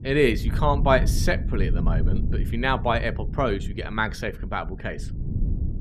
It is. You can't buy it separately at the moment. But if you now buy AirPods Pros, you get a MagSafe compatible case.